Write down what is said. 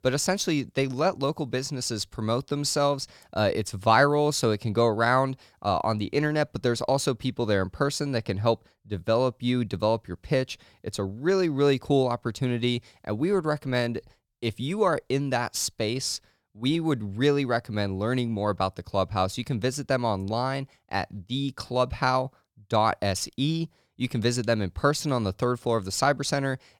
but essentially, they let local businesses promote themselves. Uh, it's viral, so it can go around uh, on the internet, but there's also people there in person that can help develop you, develop your pitch. It's a really, really cool opportunity. And we would recommend if you are in that space, we would really recommend learning more about the clubhouse you can visit them online at theclubhouse.se you can visit them in person on the third floor of the cyber center